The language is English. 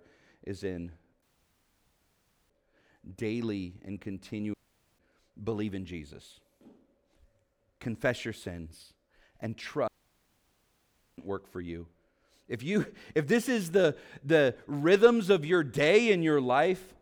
is in Daily and continually believe in Jesus, confess your sins, and trust sufficient work for you. If you if this is the the rhythms of your day and your life,